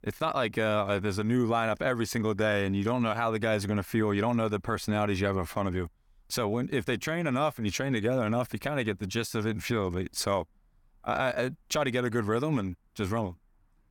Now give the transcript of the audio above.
it's not like uh, there's a new lineup every single day and you don't know how the guys are going to feel you don't know the personalities you have in front of you so when, if they train enough and you train together enough you kind of get the gist of it and feel it so I, I try to get a good rhythm and just run